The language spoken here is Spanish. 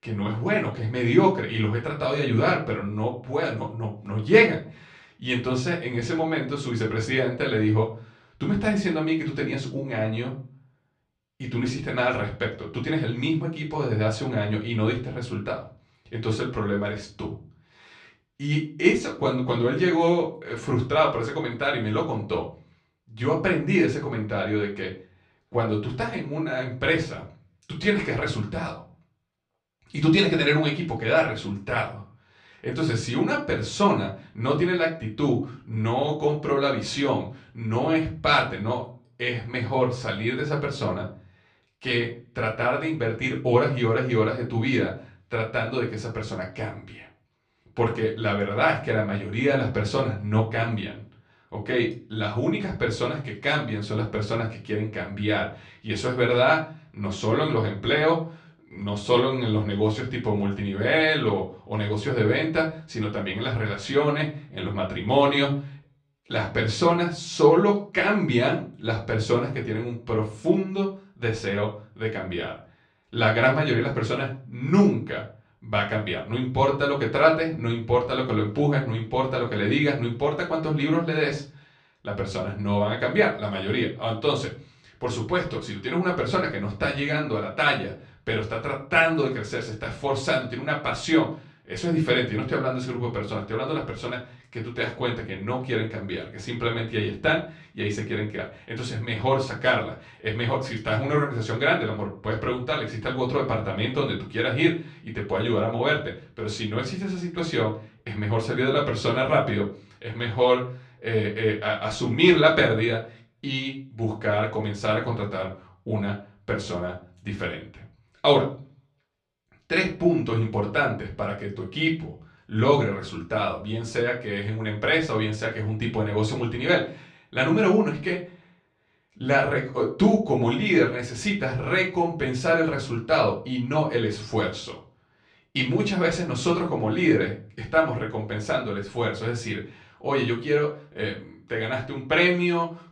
que no es bueno, que es mediocre y los he tratado de ayudar, pero no, puedo, no, no, no llegan. Y entonces en ese momento su vicepresidente le dijo, tú me estás diciendo a mí que tú tenías un año y tú no hiciste nada al respecto. Tú tienes el mismo equipo desde hace un año y no diste resultado. Entonces el problema eres tú. Y eso, cuando, cuando él llegó frustrado por ese comentario y me lo contó, yo aprendí de ese comentario de que cuando tú estás en una empresa, Tú tienes que dar resultado. Y tú tienes que tener un equipo que da resultado. Entonces, si una persona no tiene la actitud, no compró la visión, no es parte, no es mejor salir de esa persona que tratar de invertir horas y horas y horas de tu vida tratando de que esa persona cambie. Porque la verdad es que la mayoría de las personas no cambian. ¿ok? Las únicas personas que cambian son las personas que quieren cambiar. Y eso es verdad no solo en los empleos, no solo en los negocios tipo multinivel o, o negocios de venta, sino también en las relaciones, en los matrimonios. Las personas solo cambian las personas que tienen un profundo deseo de cambiar. La gran mayoría de las personas nunca va a cambiar. No importa lo que trates, no importa lo que lo empujes, no importa lo que le digas, no importa cuántos libros le des, las personas no van a cambiar, la mayoría. Entonces, por supuesto, si tú tienes una persona que no está llegando a la talla, pero está tratando de crecer, se está esforzando, tiene una pasión, eso es diferente. Yo no estoy hablando de ese grupo de personas, estoy hablando de las personas que tú te das cuenta que no quieren cambiar, que simplemente ahí están y ahí se quieren quedar. Entonces es mejor sacarla. Es mejor, si estás en una organización grande, a lo mejor puedes preguntarle, ¿existe algún otro departamento donde tú quieras ir y te puede ayudar a moverte? Pero si no existe esa situación, es mejor salir de la persona rápido, es mejor eh, eh, a, asumir la pérdida. Y buscar, comenzar a contratar una persona diferente. Ahora, tres puntos importantes para que tu equipo logre resultados, bien sea que es en una empresa o bien sea que es un tipo de negocio multinivel. La número uno es que la, tú, como líder, necesitas recompensar el resultado y no el esfuerzo. Y muchas veces nosotros, como líderes, estamos recompensando el esfuerzo. Es decir, oye, yo quiero, eh, te ganaste un premio